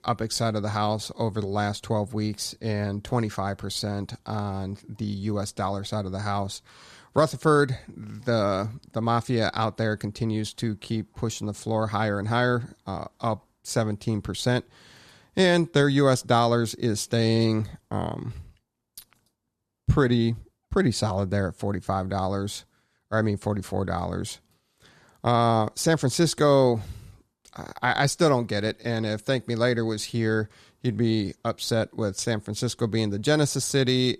upic side of the house over the last twelve weeks, and twenty five percent on the U.S. dollar side of the house. Rutherford, the the mafia out there continues to keep pushing the floor higher and higher, uh, up seventeen percent, and their U.S. dollars is staying. Um, Pretty pretty solid there at forty five dollars, or I mean forty four dollars. Uh, San Francisco, I, I still don't get it. And if Thank Me Later was here, he'd be upset with San Francisco being the genesis city